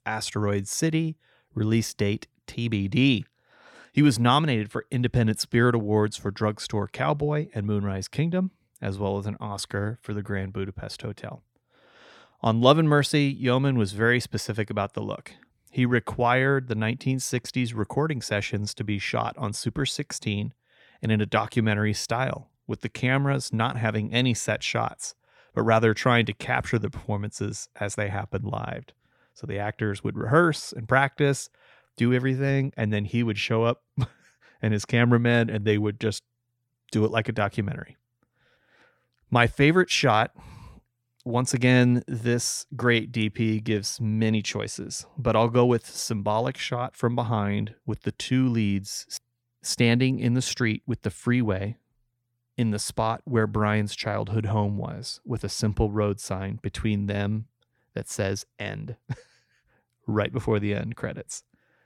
Asteroid City release date TBD. He was nominated for Independent Spirit Awards for Drugstore Cowboy and Moonrise Kingdom. As well as an Oscar for the Grand Budapest Hotel. On Love and Mercy, Yeoman was very specific about the look. He required the 1960s recording sessions to be shot on Super 16 and in a documentary style, with the cameras not having any set shots, but rather trying to capture the performances as they happened live. So the actors would rehearse and practice, do everything, and then he would show up and his cameramen and they would just do it like a documentary my favorite shot once again this great dp gives many choices but i'll go with symbolic shot from behind with the two leads standing in the street with the freeway in the spot where brian's childhood home was with a simple road sign between them that says end right before the end credits